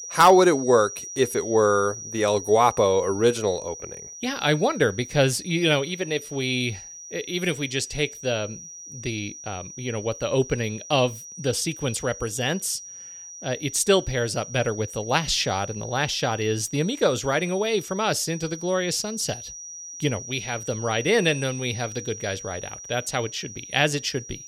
How would it work if it were the El Guapo original opening? Yeah, I wonder because you know even if we even if we just take the the um, you know what the opening of the sequence represents, uh, it still pairs up better with the last shot. And the last shot is the amigos riding away from us into the glorious sunset. You know we have them ride in, and then we have the good guys ride out. That's how it should be, as it should be.